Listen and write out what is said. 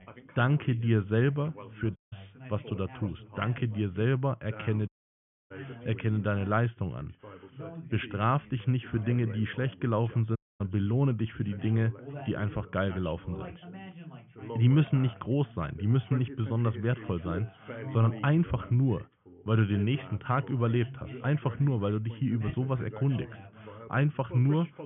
Danke dir selber für das, was du da tust. Danke dir selber, erkenne erkenne deine Leistung an. Bestraf dich nicht für Dinge, die schlecht gelaufen sind, sondern belohne dich für die Dinge, die einfach geil gelaufen sind. Die müssen nicht groß sein, die müssen nicht besonders wertvoll sein, sondern einfach nur, weil du den nächsten Tag überlebt hast, einfach nur, weil du dich hier über sowas erkundigst, einfach nur,